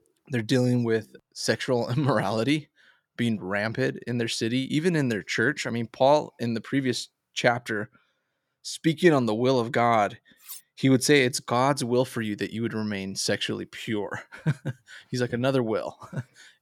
They're dealing with sexual immorality being rampant in their city, even in their church. I mean, Paul, in the previous chapter, speaking on the will of God, he would say, It's God's will for you that you would remain sexually pure. He's like, Another will.